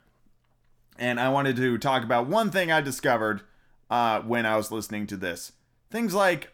and I wanted to talk about one thing I discovered uh, when I was listening to this. Things like